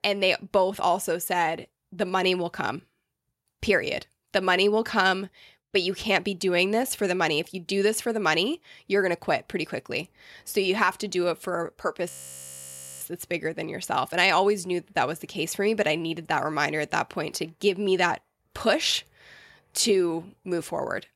and they both also said, the money will come, period. The money will come but you can't be doing this for the money if you do this for the money you're going to quit pretty quickly so you have to do it for a purpose that's bigger than yourself and i always knew that that was the case for me but i needed that reminder at that point to give me that push to move forward